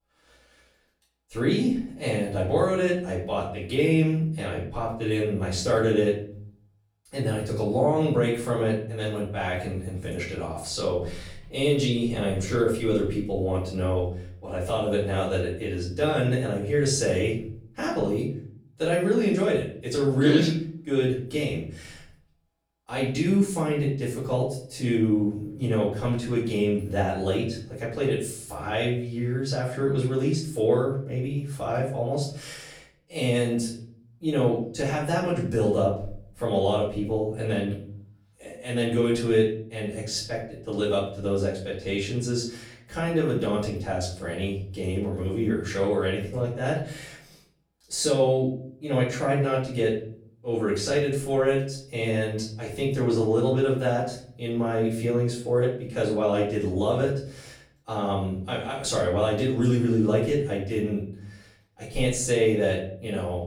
3 and I borrowed it. I bought the game and I popped it in and I started it. And then I took a long break from it and then went back and, and finished it off. So Angie and I'm sure a few other people want to know what I thought of it now that it, it is done. And I'm here to say, happily that I really enjoyed it. It's a really good. good game. I do find it difficult to, you know, come to a game that late. Like I played it 5 years after it was released, 4 maybe 5 almost. And you know, to have that much build up from a lot of people and then and then go into it and expect it to live up to those expectations is kind of a daunting task for any game or movie or show or anything like that. So you know, I tried not to get overexcited for it, and I think there was a little bit of that in my feelings for it. Because while I did love it, um, I, I sorry. While I did really, really like it, I didn't. I can't say that you know,